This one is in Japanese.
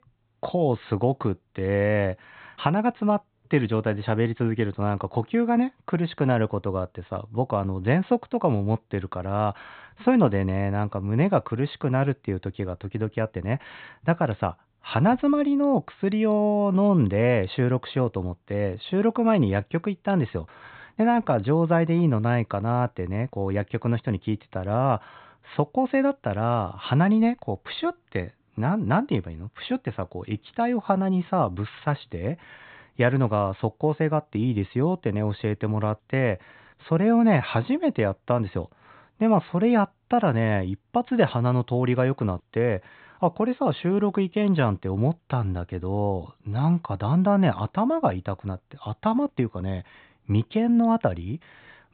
構すごくって鼻が詰まってるる状態で喋り続けるとなんか呼吸がね苦しくなることがああってさ僕あの喘息とかも持ってるからそういうのでねなんか胸が苦しくなるっていう時が時々あってねだからさ鼻づまりの薬を飲んで収録しようと思って収録前に薬局行ったんですよ。でなんか錠剤でいいのないかなってねこう薬局の人に聞いてたら即効性だったら鼻にねこうプシュってな何て言えばいいのプシュってさこう液体を鼻にさぶっ刺して。やるのが即効性があっていいですよってね教えてもらってそれをね初めてやったんですよ。でまあそれやったらね一発で鼻の通りが良くなってあこれさ収録いけんじゃんって思ったんだけどなんかだんだんね頭が痛くなって頭っていうかね眉間のあたり